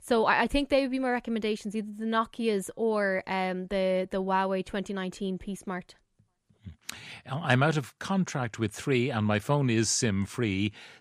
So I think they would be my recommendations, either the Nokias or um, the, the Huawei 2019 P Smart. I'm out of contract with three and my phone is SIM free